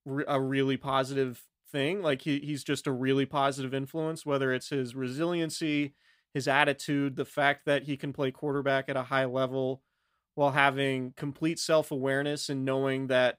a really positive thing like he, he's just a really positive influence whether it's his resiliency his attitude the fact that he can play quarterback at a high level while having complete self-awareness and knowing that